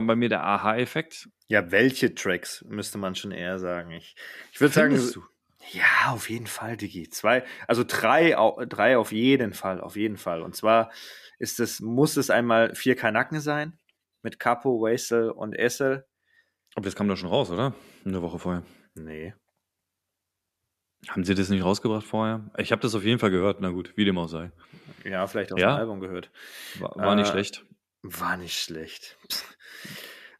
bei mir der Aha-Effekt. Ja, welche Tracks müsste man schon eher sagen? Ich, ich würde sagen, du ja, auf jeden Fall, Diggi. Zwei, also drei, drei, auf jeden Fall, auf jeden Fall. Und zwar ist es, muss es einmal vier Kanaken sein mit Capo, wesel und Essel. Ob das kam da schon raus, oder? Eine Woche vorher. Nee. Haben sie das nicht rausgebracht vorher? Ich habe das auf jeden Fall gehört, na gut, wie dem auch sei. Ja, vielleicht auch das ja? Album gehört. War, war äh, nicht schlecht. War nicht schlecht.